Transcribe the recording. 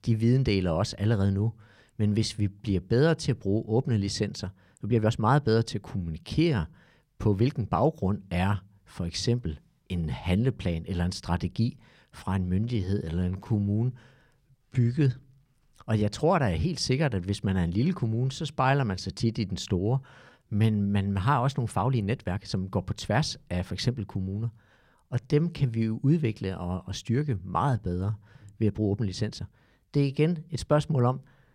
De videndeler også allerede nu. Men hvis vi bliver bedre til at bruge åbne licenser, så bliver vi også meget bedre til at kommunikere, på hvilken baggrund er for eksempel en handleplan eller en strategi fra en myndighed eller en kommune bygget. Og jeg tror, der er helt sikkert, at hvis man er en lille kommune, så spejler man sig tit i den store. Men man har også nogle faglige netværk, som går på tværs af for eksempel kommuner. Og dem kan vi jo udvikle og styrke meget bedre ved at bruge åbne licenser. Det er igen et spørgsmål om,